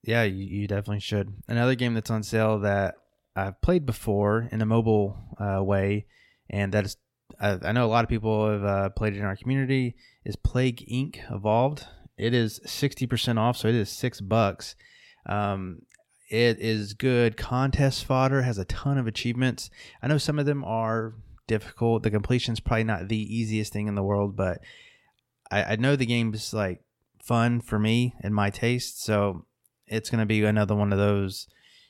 Yeah, you, you definitely should. Another game that's on sale that I've played before in a mobile uh, way, and that's I, I know a lot of people have uh, played it in our community is Plague Inc. Evolved. It is sixty percent off, so it is six bucks. Um, it is good contest fodder. Has a ton of achievements. I know some of them are difficult. The completion is probably not the easiest thing in the world, but I, I know the game is like fun for me and my taste. So, it's going to be another one of those